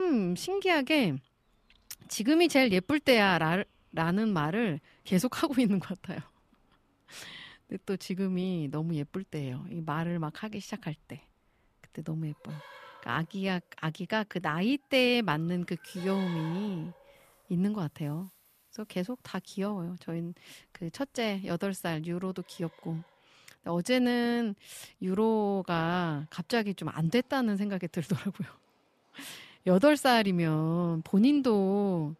신기하게 지금이 제일 예쁠 때야 라는 말을 계속 하고 있는 것 같아요. 근데 또 지금이 너무 예쁠 때예요. 이 말을 막 하기 시작할 때 그때 너무 예뻐요. 아기 가 아기가 그 나이 대에 맞는 그 귀여움이 있는 것 같아요. 그래서 계속 다 귀여워요. 저희 그 첫째 여덟 살 유로도 귀엽고 어제는 유로가 갑자기 좀안 됐다는 생각이 들더라고요. 여덟 살이면 본인도